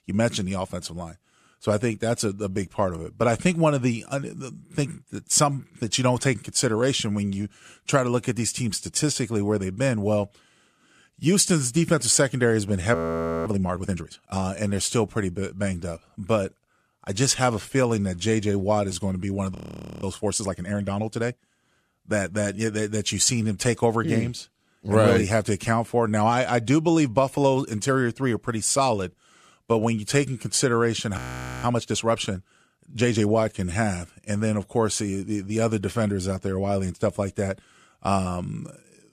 you mentioned the offensive line. So I think that's a, a big part of it. But I think one of the, uh, the things that some that you don't take in consideration when you try to look at these teams statistically where they've been. Well, Houston's defensive secondary has been heavily marred with injuries, uh, and they're still pretty banged up. But I just have a feeling that J.J. Watt is going to be one of those forces, like an Aaron Donald today, that that yeah, that, that you've seen him take over yeah. games. Right. Really have to account for. Now, I I do believe Buffalo interior three are pretty solid. But when you take in consideration how much disruption J.J. Watt can have, and then of course the, the the other defenders out there, Wiley and stuff like that, um,